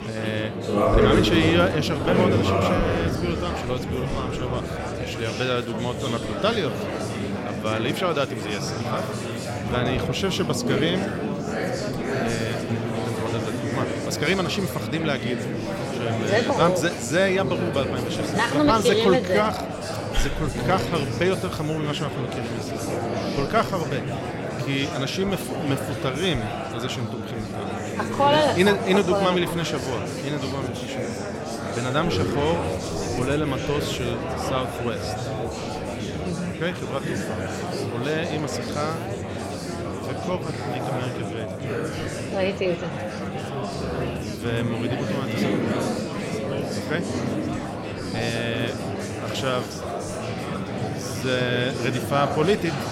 אני מאמין שיש הרבה מאוד אנשים שיצביעו לטראמפ שלא הצביעו לפעם שעברה. יש לי הרבה דוגמאות okay. אנקדוטליות, אבל אי אפשר לדעת אם זה יהיה סחף. ואני חושב שבסקרים, אני, אני אתן פה עוד איזה דוגמה, בסקרים אנשים מפחדים להגיד שהם... זה לתראם, ברור. זה, זה היה ברור ב-2016. אנחנו מכירים את זה. כך, זה כל כך הרבה יותר חמור ממה שאנחנו מכירים מישראל. כל כך הרבה. כי אנשים מפוטרים על זה שהם תומכים בטראמפ. הכל... על הכל. הנה דוגמה לכוף. מלפני שבוע. הנה דוגמה מלפני שבוע. בן אדם שחור עולה למטוס של סאות' ווסט, אוקיי? חברת תעופה. עולה עם מסכה וכובע, make America great again. ראיתי את זה. ומורידים אותו מהטיסה, אוקיי? Okay? Uh, עכשיו, זה רדיפה פוליטית.